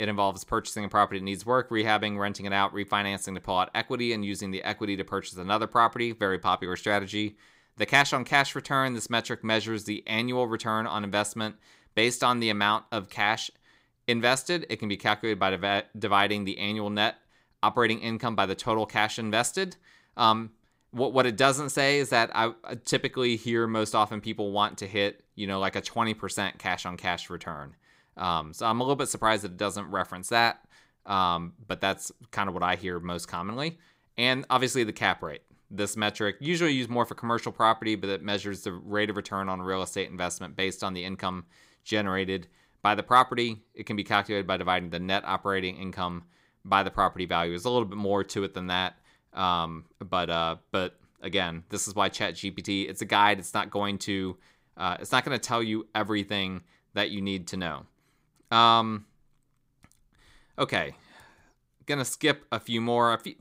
it involves purchasing a property that needs work, rehabbing, renting it out, refinancing to pull out equity, and using the equity to purchase another property. Very popular strategy. The cash on cash return this metric measures the annual return on investment based on the amount of cash invested. It can be calculated by div- dividing the annual net operating income by the total cash invested. Um, what, what it doesn't say is that I typically hear most often people want to hit, you know, like a 20% cash on cash return. Um, so I'm a little bit surprised that it doesn't reference that. Um, but that's kind of what I hear most commonly. And obviously the cap rate. This metric usually used more for commercial property, but it measures the rate of return on real estate investment based on the income generated by the property. It can be calculated by dividing the net operating income by the property value. There's a little bit more to it than that. Um, but, uh, but again, this is why Chat GPT, it's a guide. It's not going to uh, it's not going to tell you everything that you need to know um okay gonna skip a few more a f-